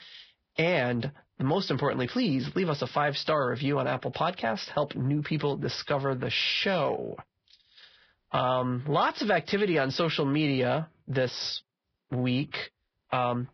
And most importantly, please leave us a five-star review on Apple Podcasts. Help new people discover the show. Um, lots of activity on social media this week. Um,